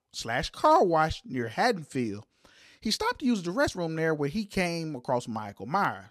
slash car wash near Haddonfield. He stopped to use the restroom there where he came across Michael